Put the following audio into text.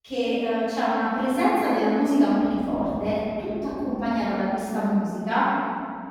eh, c'è una presenza della musica molto forte, è tutta accompagnata da questa musica.